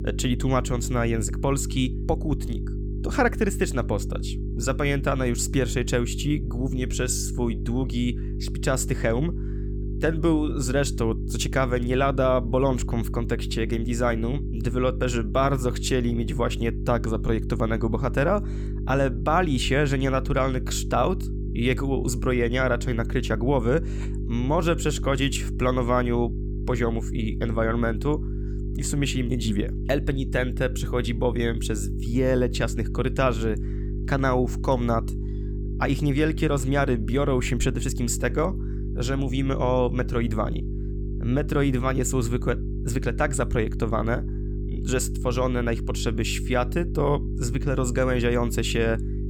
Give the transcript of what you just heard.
czyli tłumacząc na język polski pokłótnik. To charakterystyczna postać, zapamiętana już z pierwszej części, głównie przez swój długi, szpiczasty hełm. Ten był zresztą, co ciekawe, nie lada bolączką w kontekście game designu. Deweloperzy bardzo chcieli mieć właśnie tak zaprojektowanego bohatera, ale bali się, że nienaturalny kształt jego uzbrojenia, raczej nakrycia głowy, może przeszkodzić w planowaniu poziomów i environmentu. I w sumie się im nie dziwię. El Penitente przechodzi bowiem przez wiele ciasnych korytarzy, kanałów, komnat, a ich niewielkie rozmiary biorą się przede wszystkim z tego, że mówimy o Metroidwani. Metroidwanie są zwykle, zwykle tak zaprojektowane, że stworzone na ich potrzeby światy to zwykle rozgałęziające się